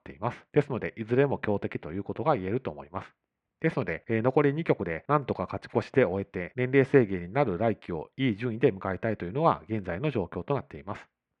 ています。ですので、いずれも強敵ということが言えると思います。ですので、残り2曲で何とか勝ち越して終えて、年齢制限になる来季を良い,い順位で迎えたいというのは現在の状況となっています